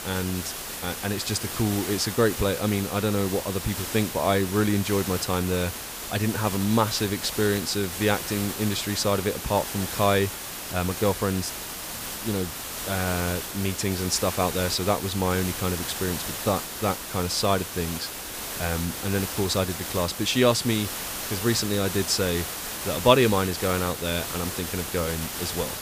and and it's just a cool, it's a great place. I mean, I don't know what other people think, but I really enjoyed my time there. I didn't have a massive experience of the acting industry side of it, apart from Kai, uh, my girlfriend's, you know, uh, meetings and stuff out there. So that was my only kind of experience with that that kind of side of things. Um, and then, of course, I did the class. But she asked me because recently I did say that a buddy of mine is going out there, and I'm thinking of going as well.